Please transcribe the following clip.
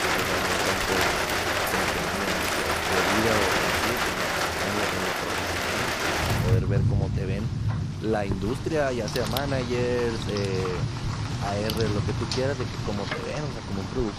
O sea, uh-huh. no tanto como que mío, de, que de vida o, o así, de que no. O sea, ya en lo, en lo profesional, de que poder ver cómo te ven la industria, ya sea managers, eh, AR, lo que tú quieras, de que uh-huh. cómo te ven, o sea, como un